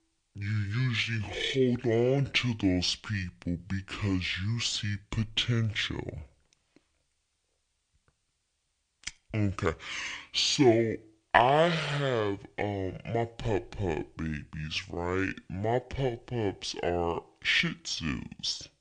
you usually hold on to those people because you see potential. Okay. So I have um my pup pup babies, right? My pup pups are shih tzus.